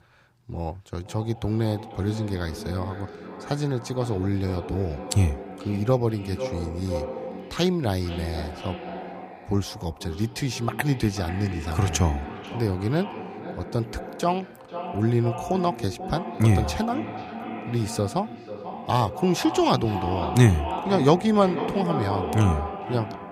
뭐, 저기, 저기 동네에 버려진 개가 있어요. 하고 사진을 찍어서 올려도, 예. 그 잃어버린 개 주인이 타임라인에서 볼 수가 없잖아요. 리트윗이 많이 되지 않는 이상. 그렇죠. 근데 여기는 어떤 특정 올리는 코너 게시판, 어떤 예. 채널이 있어서, 아 그럼 실종 아동도 네. 그냥 여기만 통하면 네. 그냥